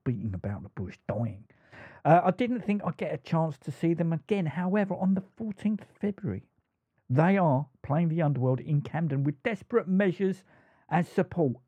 beating about the bush, dying. Uh, I didn't think I'd get a chance to see them again. However, on the 14th February, they are playing the underworld in Camden with desperate measures as support.